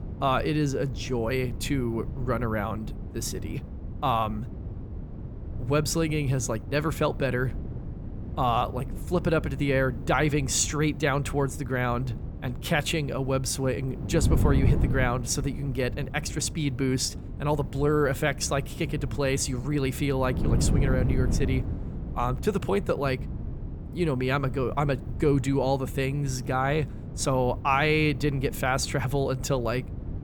Uh, it is a joy to run around the city. Um, Web slinging has like never felt better. Uh, like flip it up into the air, diving straight down towards the ground, and catching a web swing just before you hit the ground so that you can get an extra speed boost and all the blur effects like kick into place you really feel like you're like swinging around new york city um, to the point that like you know me i'm a go i'm a go do all the things guy so i didn't get fast travel until like